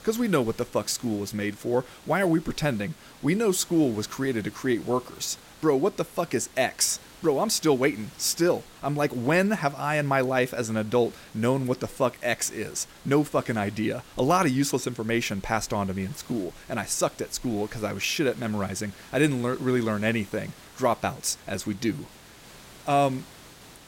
Cause we know what the fuck school was made for. Why are we pretending? We know school was created to create workers. Bro, what the fuck is X? Bro, I'm still waiting. Still. I'm like, when have I in my life as an adult known what the fuck X is? No fucking idea. A lot of useless information passed on to me in school. And I sucked at school because I was shit at memorizing. I didn't lear- really learn anything. Dropouts as we do. Um,